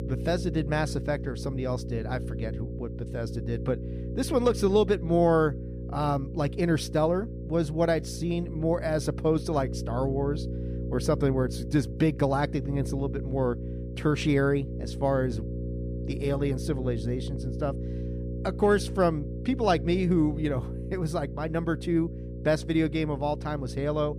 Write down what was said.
Bethesda did Mass Effect or if somebody else did? I forget who what Bethesda did, but this one looks a little bit more um like Interstellar was what I'd seen more as opposed to like Star Wars or something where it's just big galactic thing. It's a little bit more tertiary as far as the alien civilizations and stuff. Of course, from people like me who you know, it was like my number two best video game of all time was Halo.